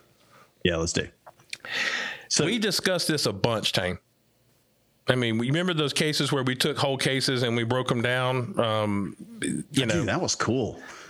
Yeah, let's do. So we th- discussed this a bunch, Tane. I mean, you remember those cases where we took whole cases and we broke them down? Um, you Dude, know, that was cool.